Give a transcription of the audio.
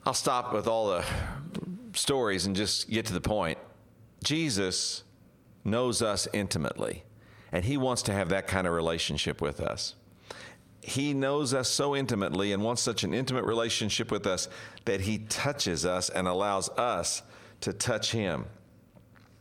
stop with all the stories and just get to the point. Jesus knows us intimately and he wants to have that kind of relationship with us. He knows us so intimately and wants such an intimate relationship with us that he touches us and allows us to touch him.